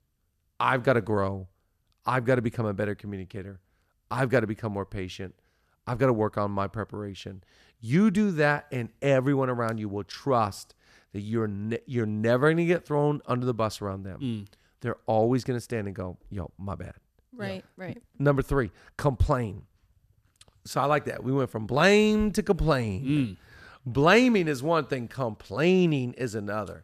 i've got to grow i've got to become a better communicator i've got to become more patient i've got to work on my preparation you do that and everyone around you will trust that you're ne- you're never going to get thrown under the bus around them mm. they're always going to stand and go yo my bad right yeah. right number 3 complain so i like that we went from blame to complain mm. Blaming is one thing. Complaining is another.